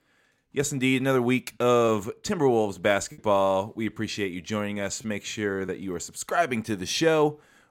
yes, indeed. Another week of Timberwolves basketball. We appreciate you joining us. Make sure that you are subscribing to the show.